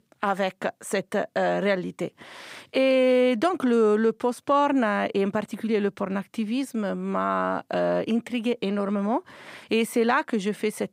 avec cette euh, réalité. Et donc le, le post porn et en particulier le porn-activisme, m'a euh, intriguée énormément. Et c'est là que je fais